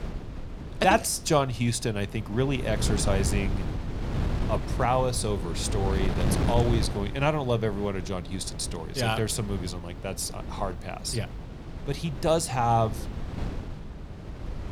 That's John Huston, I think, really exercising a prowess over story that's always going. And I don't love every one of John Huston's stories. Yeah. Like there's some movies I'm like, that's a hard pass. Yeah. But he does have